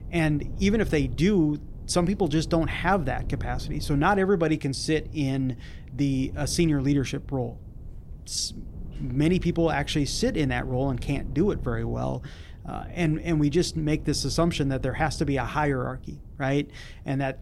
And even if they do, some people just don't have that capacity. So, not everybody can sit in the a senior leadership role. It's, Many people actually sit in that role and can't do it very well. Uh, and And we just make this assumption that there has to be a hierarchy, right? And that